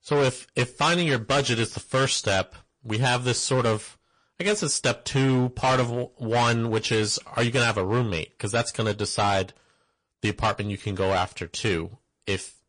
So, if, if finding your budget is the first step, we have this sort of, I guess it's step two part of one, which is, are you going to have a roommate? Because that's going to decide. The apartment you can go after too. If